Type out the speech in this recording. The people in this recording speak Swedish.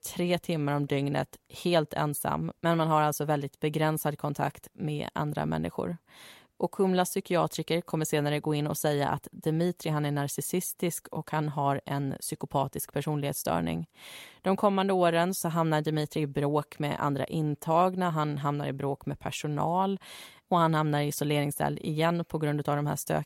timmar om dygnet helt ensam men man har alltså väldigt begränsad kontakt med andra människor. Och Kumla psykiatriker kommer senare gå in och säga att Dimitri han är narcissistisk och han har en psykopatisk personlighetsstörning. De kommande åren så hamnar Dimitri i bråk med andra intagna han hamnar i bråk med personal. Och han hamnar i isoleringscell igen på grund av de här